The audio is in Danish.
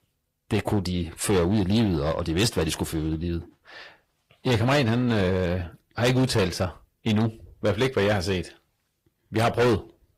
det kunne de føre ud i livet, og, og de vidste, hvad de skulle føre ud i livet. Erik Hamren, han øh, har ikke udtalt sig endnu, i hvert fald ikke, hvad jeg har set. Vi har prøvet